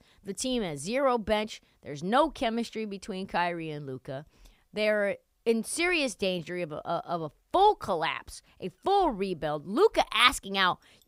The team has zero bench. There's no chemistry between Kyrie and Luca. They're in serious danger of a of a full collapse, a full rebuild. Luca asking out.